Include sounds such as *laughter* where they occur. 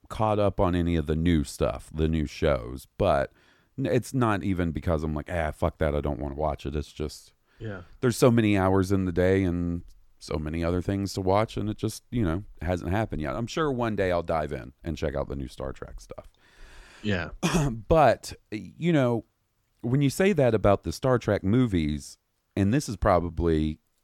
caught up on any of the new stuff, the new shows, but it's not even because I'm like, ah, fuck that, I don't want to watch it. It's just yeah. There's so many hours in the day and so many other things to watch, and it just, you know, hasn't happened yet. I'm sure one day I'll dive in and check out the new Star Trek stuff. Yeah. *clears throat* but you know. When you say that about the Star Trek movies, and this is probably,